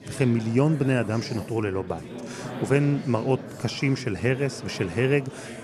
וכמיליון בני אדם שנותרו ללא בית. ובין מראות קשים של הרס ושל הרג,